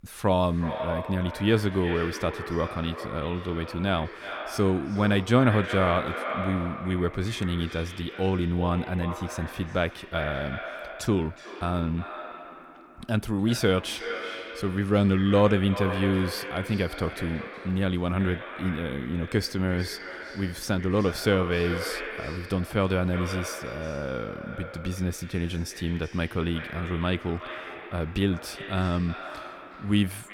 from like nearly two years ago, where we started to work on it uh, all the way to now. So when I joined Hotjar, it we we were positioning it as the all-in-one analytics and feedback uh, tool. Um, and through research, so we've run a lot of interviews. I think I've talked to nearly 100 uh, you know customers. We've sent a lot of surveys. Uh, we've done further analysis uh, with the business intelligence team that my colleague Andrew Michael uh, built. Um,